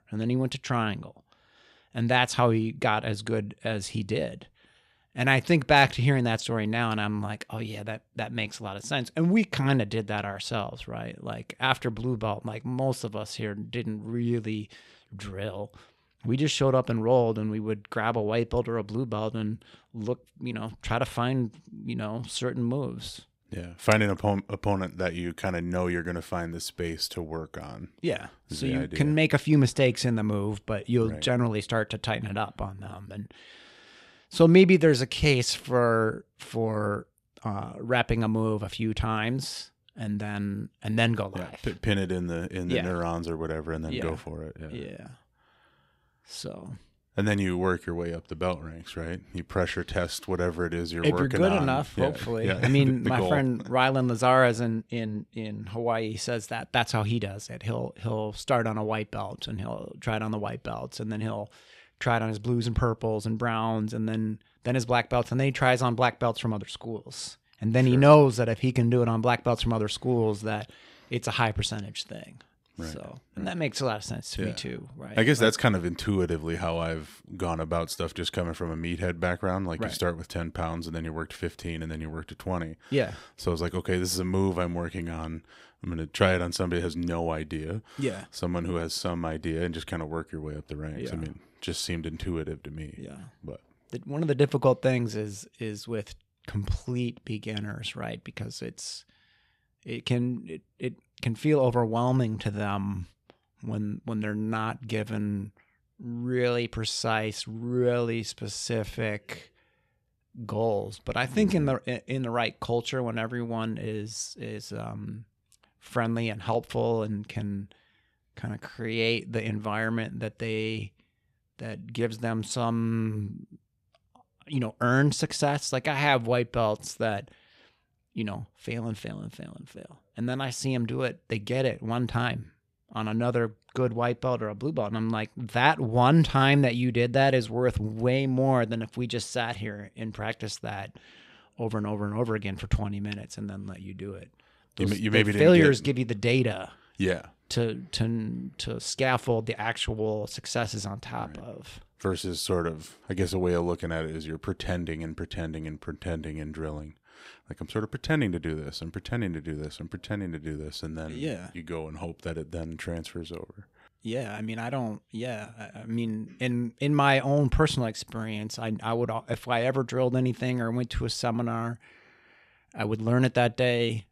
and then he went to triangle and that's how he got as good as he did and i think back to hearing that story now and i'm like oh yeah that, that makes a lot of sense and we kind of did that ourselves right like after blue belt like most of us here didn't really drill we just showed up and rolled and we would grab a white belt or a blue belt and look you know try to find you know certain moves yeah Finding an op- opponent that you kind of know you're going to find the space to work on yeah so you idea. can make a few mistakes in the move but you'll right. generally start to tighten it up on them and so maybe there's a case for for uh, wrapping a move a few times and then and then go like yeah. pin it in the in the yeah. neurons or whatever and then yeah. go for it yeah yeah so, and then you work your way up the belt ranks, right? You pressure test whatever it is you're if working on. If you're good on. enough, hopefully. Yeah. Yeah. I mean, my goal. friend Rylan Lazarez in, in, in Hawaii says that that's how he does it. He'll, he'll start on a white belt and he'll try it on the white belts and then he'll try it on his blues and purples and browns and then, then his black belts and then he tries on black belts from other schools. And then sure. he knows that if he can do it on black belts from other schools, that it's a high percentage thing. Right. So, and right. that makes a lot of sense to yeah. me too, right? I guess like, that's kind of intuitively how I've gone about stuff, just coming from a meathead background. Like, right. you start with 10 pounds and then you worked 15 and then you worked to 20. Yeah. So, I was like, okay, this is a move I'm working on. I'm going to try it on somebody who has no idea. Yeah. Someone who has some idea and just kind of work your way up the ranks. Yeah. I mean, just seemed intuitive to me. Yeah. But the, one of the difficult things is, is with complete beginners, right? Because it's, it can it, it can feel overwhelming to them when when they're not given really precise, really specific goals. But I think in the in the right culture, when everyone is is um, friendly and helpful and can kind of create the environment that they that gives them some you know earned success. Like I have white belts that. You know, fail and fail and fail and fail, and then I see them do it. They get it one time on another good white belt or a blue belt, and I'm like, that one time that you did that is worth way more than if we just sat here and practiced that over and over and over again for 20 minutes and then let you do it. Those, you maybe the failures get... give you the data, yeah, to to to scaffold the actual successes on top right. of. Versus sort of, I guess, a way of looking at it is you're pretending and pretending and pretending and drilling like I'm sort of pretending to do this and pretending to do this and pretending to do this and then yeah. you go and hope that it then transfers over. Yeah, I mean I don't, yeah, I, I mean in in my own personal experience, I I would if I ever drilled anything or went to a seminar, I would learn it that day